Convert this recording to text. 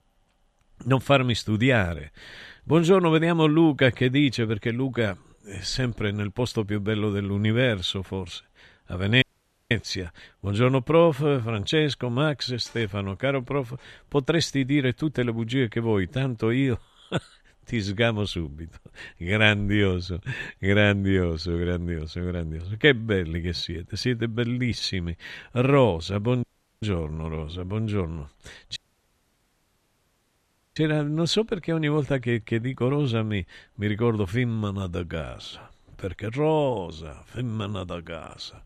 non farmi studiare. Buongiorno, vediamo Luca che dice, perché Luca è sempre nel posto più bello dell'universo, forse. A Venezia, buongiorno prof, Francesco, Max e Stefano. Caro prof, potresti dire tutte le bugie che vuoi? Tanto io ti sgamo subito. Grandioso, grandioso, grandioso, grandioso. Che belli che siete, siete bellissimi. Rosa, buongiorno. Rosa, buongiorno. C'era, non so perché, ogni volta che, che dico Rosa mi, mi ricordo femmina da casa perché Rosa, femmina da casa